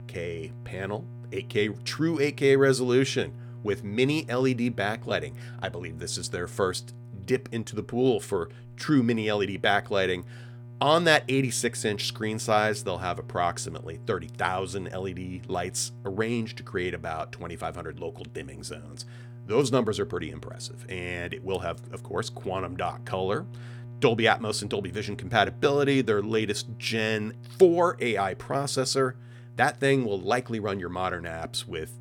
8k panel 8k true 8k resolution with mini LED backlighting i believe this is their first dip into the pool for True mini LED backlighting. On that 86 inch screen size, they'll have approximately 30,000 LED lights arranged to create about 2,500 local dimming zones. Those numbers are pretty impressive. And it will have, of course, quantum dot color, Dolby Atmos and Dolby Vision compatibility, their latest Gen 4 AI processor. That thing will likely run your modern apps with.